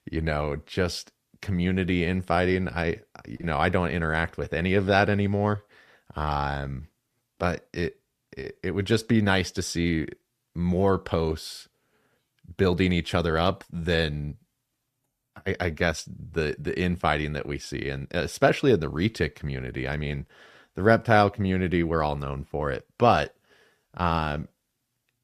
you know just community infighting i you know i don't interact with any of that anymore um but it it, it would just be nice to see more posts building each other up than I, I guess the, the infighting that we see, and especially in the retic community, I mean, the reptile community, we're all known for it. But, um,